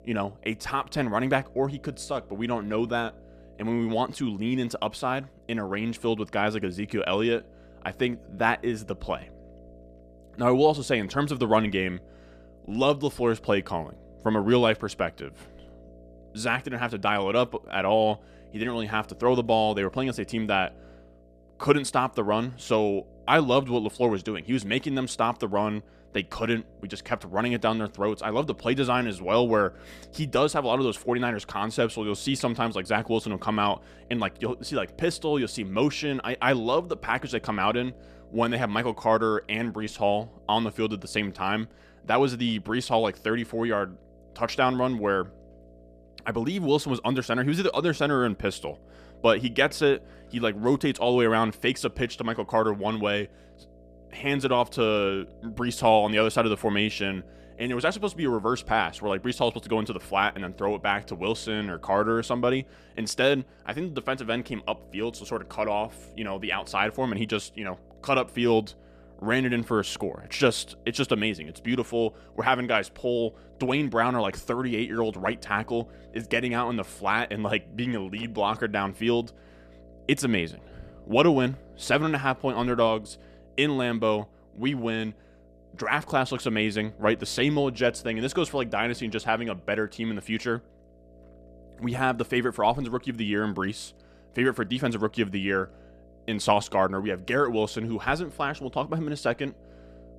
you know, a top 10 running back, or he could suck, but we don't know that. And when we want to lean into upside in a range filled with guys like Ezekiel Elliott, I think that is the play. Now, I will also say in terms of the running game, love LaFleur's play calling from a real life perspective. Zach didn't have to dial it up at all. He didn't really have to throw the ball. They were playing as a team that... Couldn't stop the run. So I loved what LaFleur was doing. He was making them stop the run. They couldn't. We just kept running it down their throats. I love the play design as well, where he does have a lot of those 49ers concepts. So you'll see sometimes like Zach Wilson will come out and like you'll see like pistol, you'll see motion. I, I love the package they come out in when they have Michael Carter and Brees Hall on the field at the same time. That was the Brees Hall like 34 yard touchdown run where I believe Wilson was under center. He was the under center or in pistol, but he gets it. He like rotates all the way around, fakes a pitch to Michael Carter one way, hands it off to Brees Hall on the other side of the formation, and it was actually supposed to be a reverse pass where like Brees Hall was supposed to go into the flat and then throw it back to Wilson or Carter or somebody. Instead, I think the defensive end came upfield. So to sort of cut off, you know, the outside form, and he just, you know, cut up field, ran it in for a score. It's just, it's just amazing. It's beautiful. We're having guys pull Dwayne Brown, or like 38 year old right tackle, is getting out in the flat and like being a lead blocker downfield. It's amazing. What a win. Seven and a half point underdogs in Lambo. We win. Draft class looks amazing, right? The same old Jets thing. And this goes for like dynasty and just having a better team in the future. We have the favorite for offensive rookie of the year in Brees, favorite for defensive rookie of the year in Sauce Gardner. We have Garrett Wilson who hasn't flashed. We'll talk about him in a second.